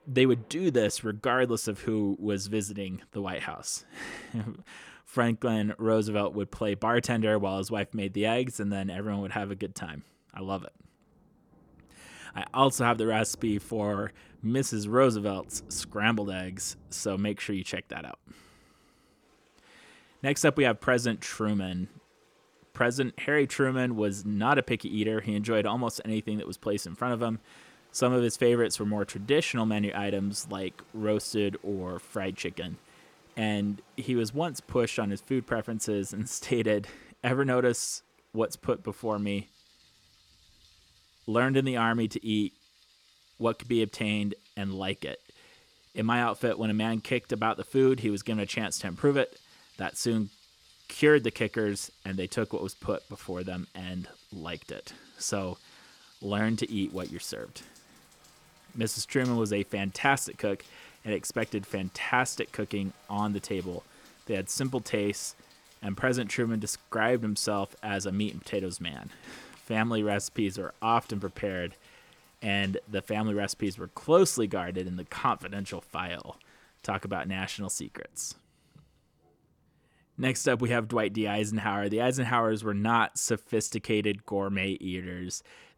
they would do this regardless of who was visiting the White House. Franklin Roosevelt would play bartender while his wife made the eggs, and then everyone would have a good time. I love it. I also have the recipe for Mrs. Roosevelt's scrambled eggs, so make sure you check that out. Next up, we have President Truman. President Harry Truman was not a picky eater. He enjoyed almost anything that was placed in front of him. Some of his favorites were more traditional menu items like roasted or fried chicken. And he was once pushed on his food preferences and stated, Ever notice what's put before me? Learned in the army to eat what could be obtained and like it. In my outfit, when a man kicked about the food, he was given a chance to improve it. That soon cured the kickers, and they took what was put before them and liked it. So learn to eat what you're served. Mrs. Truman was a fantastic cook and expected fantastic cooking on the table. They had simple tastes, and President Truman described himself as a meat and potatoes man. Family recipes were often prepared, and the family recipes were closely guarded in the confidential file. Talk about national secrets. Next up, we have Dwight D. Eisenhower. The Eisenhowers were not sophisticated gourmet eaters.